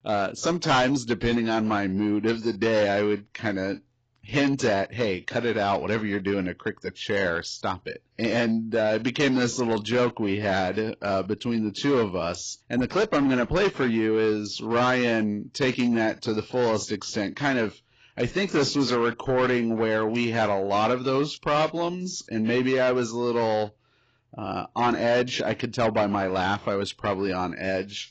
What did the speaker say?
sometimes, depending on my mood of the day, I would kind of. Hint at, hey, cut it out, whatever you're doing to crick the chair, stop it. And uh, it became this little joke we had uh, between the two of us. And the clip I'm going to play for you is Ryan taking that to the fullest extent. Kind of, I think this was a recording where we had a lot of those problems, and maybe I was a little uh, on edge. I could tell by my laugh, I was probably on edge.